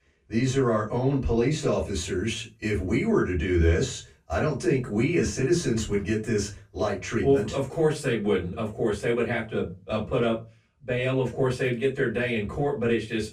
These are our own police officers. If we were to do this, I don't think we as citizens would get this light treatment. Well, of course they wouldn't. Of course they would have to put up bail. Of course they'd get their day in court, but it's just